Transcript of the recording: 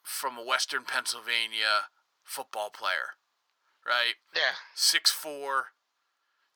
from a western pennsylvania football player right yeah